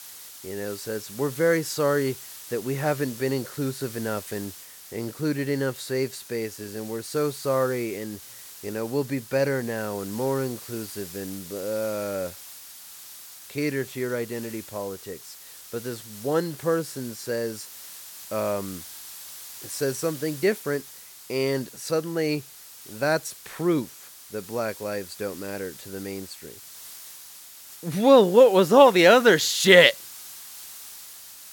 you know says, "We're very sorry that we haven't been inclusive enough and Included enough safe spaces, and we're so sorry, and you know, we'll be better now and more inclusive, and uh, cater to your identity politics. But this one person says, um, says something different, and suddenly that's proof that black lives don't matter to the mainstream. Well, what was all the other shit?